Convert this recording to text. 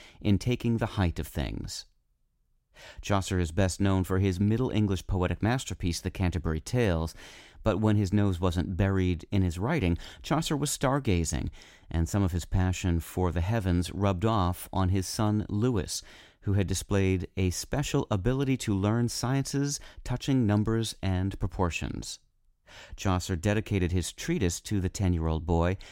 in taking the height of things. Chaucer is best known for his Middle English poetic masterpiece, The Canterbury Tales, but when his nose wasn't buried in his writing, Chaucer was stargazing, and some of his passion for the heavens rubbed off on his son Lewis. Who had displayed a special ability to learn sciences touching numbers and proportions? Chaucer dedicated his treatise to the 10 year old boy,